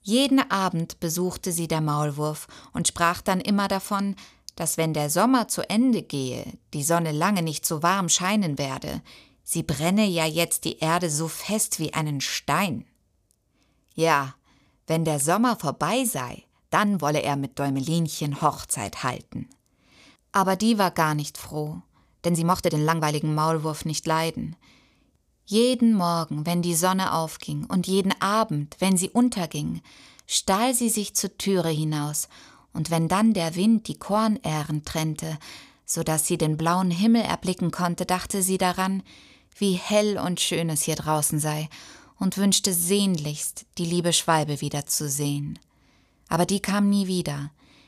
Jeden Abend besuchte sie der Maulwurf und sprach dann immer davon, dass wenn der Sommer zu Ende gehe, die Sonne lange nicht so warm scheinen werde. Sie brenne ja jetzt die Erde so fest wie einen Stein. Ja, wenn der Sommer vorbei sei, dann wolle er mit Däumelinchen Hochzeit halten. Aber die war gar nicht froh, denn sie mochte den langweiligen Maulwurf nicht leiden. Jeden Morgen, wenn die Sonne aufging und jeden Abend, wenn sie unterging, stahl sie sich zur Türe hinaus, und wenn dann der Wind die Kornähren trennte, so dass sie den blauen Himmel erblicken konnte, dachte sie daran, wie hell und schön es hier draußen sei, und wünschte sehnlichst, die liebe Schwalbe wiederzusehen. Aber die kam nie wieder,